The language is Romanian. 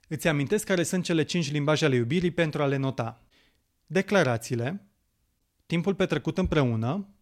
Îți amintesc care sunt cele cinci limbaje ale iubirii pentru a le nota. Declarațiile, timpul petrecut împreună,